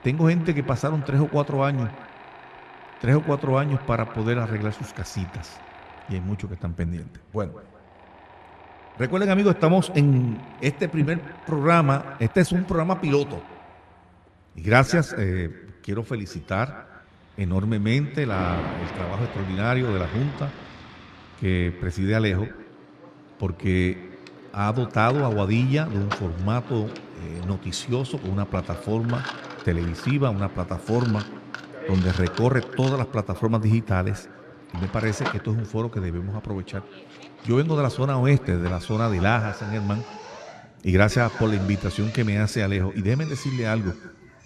tengo gente que pasaron tres o cuatro años tres o cuatro años para poder arreglar sus casitas. Y hay muchos que están pendientes. Bueno, recuerden amigos, estamos en este primer programa. Este es un programa piloto. Y gracias. Eh, quiero felicitar enormemente la, el trabajo extraordinario de la Junta que preside Alejo, porque ha dotado a Guadilla de un formato eh, noticioso, con una plataforma televisiva, una plataforma donde recorre todas las plataformas digitales y me parece que esto es un foro que debemos aprovechar. Yo vengo de la zona oeste, de la zona de Laja, San Germán, y gracias por la invitación que me hace Alejo. Y déjenme decirle algo,